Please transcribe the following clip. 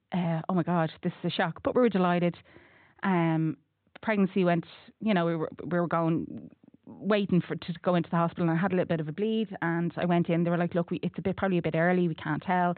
uh, "Oh my God, this is a shock!" But we were delighted. Um, the pregnancy went, you know, we were we were going waiting for to go into the hospital, and I had a little bit of a bleed. And I went in. They were like, "Look, we, it's a bit, probably a bit early. We can't tell."